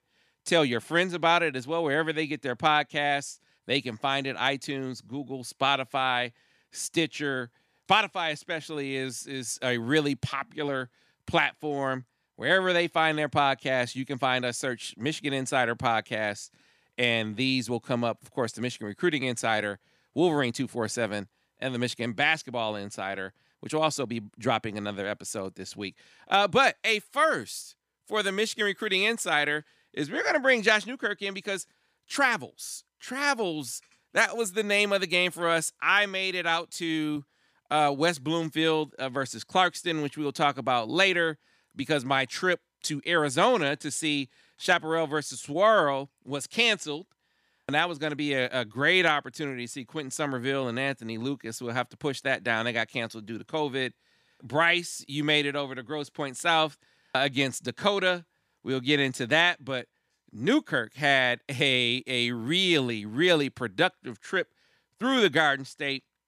Tell your friends about it as well. Wherever they get their podcasts, they can find it: iTunes, Google, Spotify, Stitcher, Spotify especially is, is a really popular platform. Wherever they find their podcasts, you can find us. Search Michigan Insider Podcast, and these will come up. Of course, the Michigan Recruiting Insider, Wolverine Two Four Seven, and the Michigan Basketball Insider. Which will also be dropping another episode this week. Uh, but a first for the Michigan Recruiting Insider is we're going to bring Josh Newkirk in because travels, travels, that was the name of the game for us. I made it out to uh, West Bloomfield uh, versus Clarkston, which we will talk about later because my trip to Arizona to see Chaparral versus Swirl was canceled. And that was going to be a, a great opportunity to see Quentin Somerville and Anthony Lucas. We'll have to push that down. They got canceled due to COVID Bryce. You made it over to gross point South against Dakota. We'll get into that. But Newkirk had a, a really, really productive trip through the garden state